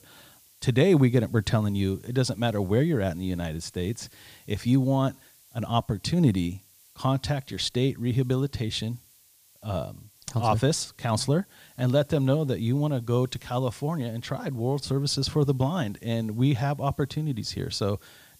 today we get it, we're telling you it doesn't matter where you're at in the united states if you want an opportunity contact your state rehabilitation um, Counselor. Office counselor, and let them know that you want to go to California and tried World Services for the Blind, and we have opportunities here. So,